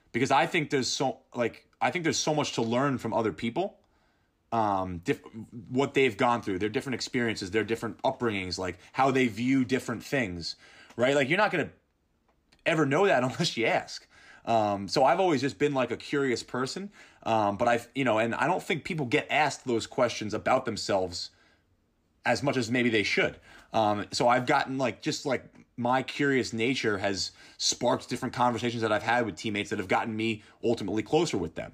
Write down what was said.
because i think there's so like i think there's so much to learn from other people um diff- what they've gone through their different experiences their different upbringings like how they view different things right like you're not going to ever know that unless you ask um so i 've always just been like a curious person um but i've you know and i don't think people get asked those questions about themselves as much as maybe they should um so i've gotten like just like my curious nature has sparked different conversations that i've had with teammates that have gotten me ultimately closer with them